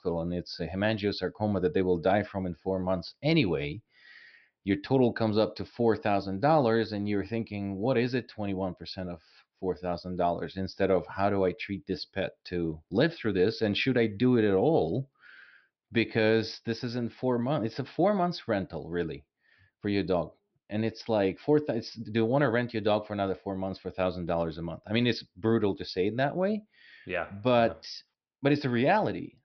and it's a hemangiosarcoma that they will die from in four months anyway, your total comes up to $4,000, and you're thinking, what is it 21% of $4,000 instead of how do i treat this pet to live through this and should i do it at all? because this isn't four months, it's a four months rental, really for your dog and it's like four th- It's do you want to rent your dog for another four months for a thousand dollars a month i mean it's brutal to say it that way yeah but yeah. but it's the reality